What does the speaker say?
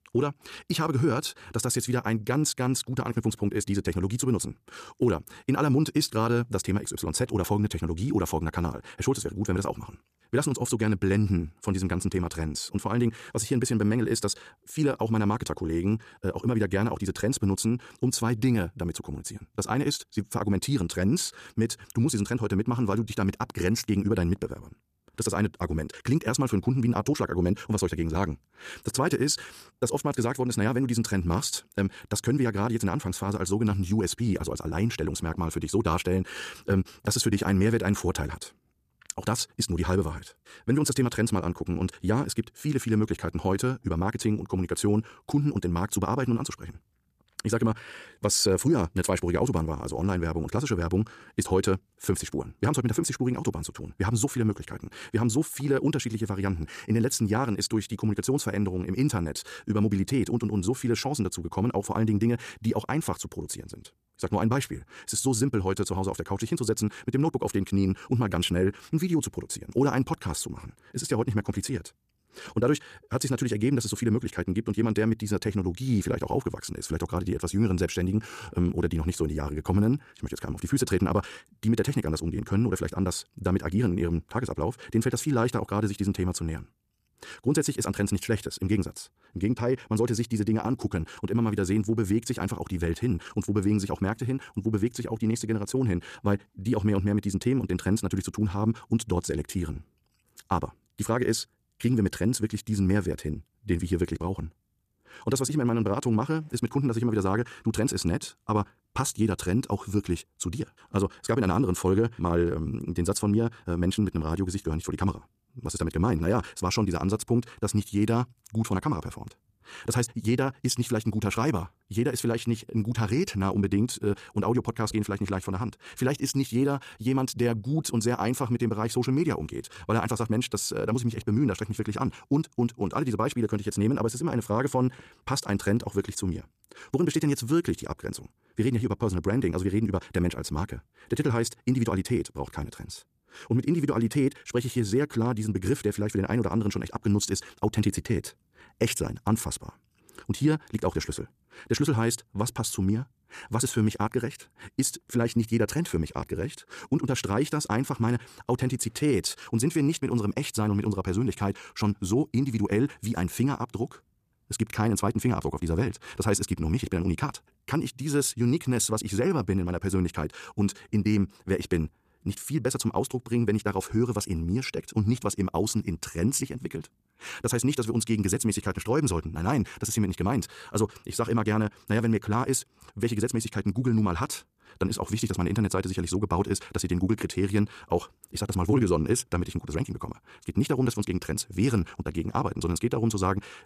Oder ich habe gehört, dass das jetzt wieder ein ganz, ganz guter Anknüpfungspunkt ist, diese Technologie zu benutzen. Oder in aller Mund ist gerade das Thema XYZ oder folgende Technologie oder folgender Kanal. Herr Schulz, es wäre gut, wenn wir das auch machen. Wir lassen uns oft so gerne blenden von diesem ganzen Thema Trends. Und vor allen Dingen, was ich hier ein bisschen bemängel, ist, dass. Viele auch meiner Marketer-Kollegen äh, auch immer wieder gerne auch diese Trends benutzen, um zwei Dinge damit zu kommunizieren. Das eine ist, sie verargumentieren Trends mit, du musst diesen Trend heute mitmachen, weil du dich damit abgrenzt gegenüber deinen Mitbewerbern. Das ist das eine Argument. Klingt erstmal für einen Kunden wie ein Art Totschlagargument. Und was soll ich dagegen sagen? Das zweite ist, dass oftmals gesagt worden ist, Na ja, wenn du diesen Trend machst, das können wir ja gerade jetzt in der anfangsphase als sogenannten usp also als alleinstellungsmerkmal für dich so darstellen, dass es für dich einen mehrwert, einen vorteil hat. auch das ist nur die halbe wahrheit. wenn wir uns das thema trends mal angucken und ja, es gibt viele, viele möglichkeiten heute, über marketing und kommunikation kunden und den markt zu bearbeiten und anzusprechen. ich sage immer, was früher eine zweispurige Autobahn war, also Online-Werbung und klassische Werbung, ist heute 50 Spuren. Wir haben es heute mit der 50-spurigen Autobahn zu tun. Wir haben so viele Möglichkeiten. Wir haben so viele unterschiedliche Varianten. In den letzten Jahren ist durch die Kommunikationsveränderungen im Internet über Mobilität und und und so viele Chancen dazu gekommen. Auch vor allen Dingen Dinge, die auch einfach zu produzieren sind. Ich sage nur ein Beispiel. Es ist so simpel, heute zu Hause auf der Couch sich hinzusetzen, mit dem Notebook auf den Knien und mal ganz schnell ein Video zu produzieren oder einen Podcast zu machen. Es ist ja heute nicht mehr kompliziert. Und dadurch hat sich es natürlich ergeben, dass es so viele Möglichkeiten gibt und jemand, der mit dieser Technologie vielleicht auch aufgewachsen ist, vielleicht auch gerade die etwas jüngeren Selbstständigen ähm, oder die noch nicht so in die Jahre gekommenen, ich möchte jetzt keinem auf die Füße treten, aber die mit der Technik anders umgehen können oder vielleicht anders damit agieren in ihrem Tagesablauf, denen fällt das viel leichter, auch gerade sich diesem Thema zu nähern. Grundsätzlich ist an Trends nichts Schlechtes, im Gegensatz. Im Gegenteil, man sollte sich diese Dinge angucken und immer mal wieder sehen, wo bewegt sich einfach auch die Welt hin und wo bewegen sich auch Märkte hin und wo bewegt sich auch die nächste Generation hin, weil die auch mehr und mehr mit diesen Themen und den Trends natürlich zu tun haben und dort selektieren. Aber die Frage ist, kriegen wir mit Trends wirklich diesen Mehrwert hin, den wir hier wirklich brauchen? Und das, was ich immer in meinen Beratungen mache, ist mit Kunden, dass ich immer wieder sage, du Trends ist nett, aber passt jeder Trend auch wirklich zu dir? Also es gab in einer anderen Folge mal ähm, den Satz von mir: äh, Menschen mit einem Radiogesicht gehören nicht vor die Kamera. Was ist damit gemeint? Naja, es war schon dieser Ansatzpunkt, dass nicht jeder gut vor einer Kamera performt. Das heißt, jeder ist nicht vielleicht ein guter Schreiber. Jeder ist vielleicht nicht ein guter Redner unbedingt äh, und Audio-Podcasts gehen vielleicht nicht leicht von der Hand. Vielleicht ist nicht jeder jemand, der gut und sehr einfach mit dem Bereich Social Media umgeht, weil er einfach sagt: Mensch, das, äh, da muss ich mich echt bemühen, da streckt mich wirklich an. Und und und. Alle diese Beispiele könnte ich jetzt nehmen, aber es ist immer eine Frage von: Passt ein Trend auch wirklich zu mir? Worin besteht denn jetzt wirklich die Abgrenzung? Wir reden ja hier über Personal Branding, also wir reden über der Mensch als Marke. Der Titel heißt Individualität braucht keine Trends. Und mit Individualität spreche ich hier sehr klar diesen Begriff, der vielleicht für den einen oder anderen schon echt abgenutzt ist, Authentizität. Echt sein, anfassbar. Und hier liegt auch der Schlüssel. Der Schlüssel heißt, was passt zu mir? Was ist für mich artgerecht? Ist vielleicht nicht jeder Trend für mich artgerecht? Und unterstreicht das einfach meine Authentizität? Und sind wir nicht mit unserem Echtsein und mit unserer Persönlichkeit schon so individuell wie ein Fingerabdruck? Es gibt keinen zweiten Fingerabdruck auf dieser Welt. Das heißt, es gibt nur mich, ich bin ein Unikat. Kann ich dieses Uniqueness, was ich selber bin in meiner Persönlichkeit und in dem, wer ich bin, nicht viel besser zum Ausdruck bringen, wenn ich darauf höre, was in mir steckt und nicht, was im Außen in Trends sich entwickelt? Das heißt nicht, dass wir uns gegen Gesetzmäßigkeiten sträuben sollten, nein, nein, das ist hiermit nicht gemeint. Also ich sage immer gerne, naja, wenn mir klar ist, welche Gesetzmäßigkeiten Google nun mal hat, dann ist auch wichtig, dass meine Internetseite sicherlich so gebaut ist, dass sie den Google Kriterien auch ich sage das mal wohlgesonnen ist, damit ich ein gutes Ranking bekomme. Es geht nicht darum, dass wir uns gegen Trends wehren und dagegen arbeiten, sondern es geht darum zu sagen,